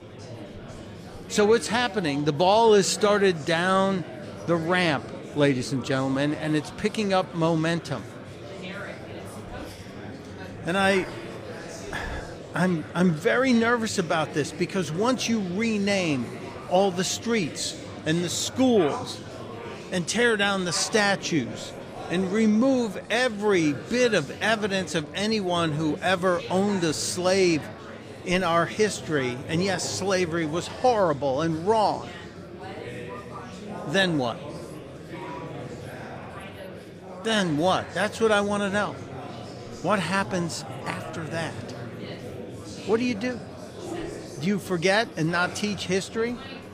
so what's happening? the ball has started down the ramp, ladies and gentlemen, and it's picking up momentum. and I, I'm, I'm very nervous about this, because once you rename. All the streets and the schools, and tear down the statues, and remove every bit of evidence of anyone who ever owned a slave in our history. And yes, slavery was horrible and wrong. Then what? Then what? That's what I want to know. What happens after that? What do you do? Do you forget and not teach history?